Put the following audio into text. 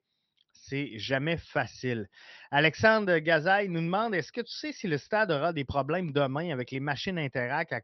C'est jamais facile. Alexandre Gazaille nous demande, est-ce que tu sais si le stade aura des problèmes demain avec les machines à Interact à